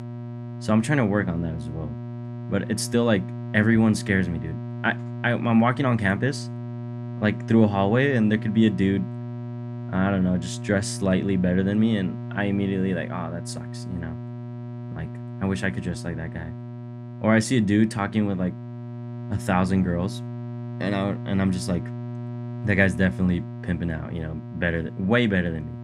So I'm trying to work on that as well. But it's still like everyone scares me, dude. I, I I'm walking on campus, like through a hallway, and there could be a dude i don't know just dress slightly better than me and i immediately like oh that sucks you know like i wish i could dress like that guy or i see a dude talking with like a thousand girls and, I, and i'm just like that guy's definitely pimping out you know better than, way better than me